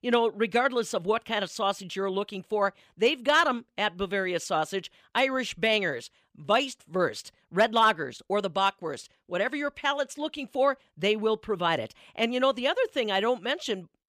you know regardless of what kind of sausage you're looking for they've got them at bavaria sausage Sausage, Irish bangers, vice versa, red loggers, or the bockwurst whatever your palate's looking for, they will provide it. And you know, the other thing I don't mention